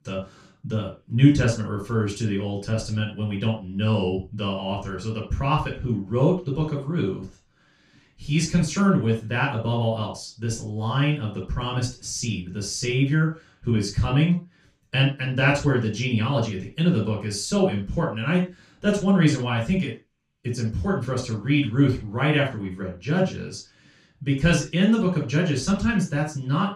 the, the new testament refers to the old testament when we don't know the author so the prophet who wrote the book of ruth he's concerned with that above all else this line of the promised seed the savior who is coming and and that's where the genealogy at the end of the book is so important and i that's one reason why i think it, it's important for us to read ruth right after we've read judges because in the book of Judges, sometimes that's not